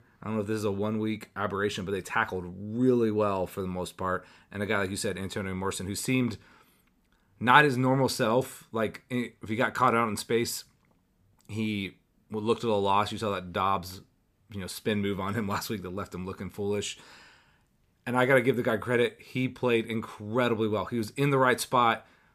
I don't know if this is a one-week aberration, but they tackled really well for the most part. And a guy, like you said, Antonio Morrison, who seemed not his normal self. Like if he got caught out in space, he looked at a loss. You saw that Dobbs, you know, spin move on him last week that left him looking foolish. And I gotta give the guy credit, he played incredibly well. He was in the right spot,